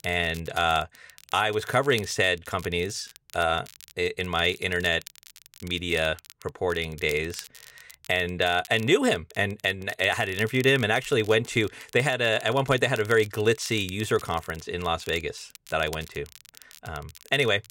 And, uh, I was covering said companies, uh, in my internet media reporting days and, uh, and knew him and, and I had interviewed him and actually went to, they had a, at one point they had a very glitzy user conference in Las Vegas that I went to. Um. Anyway,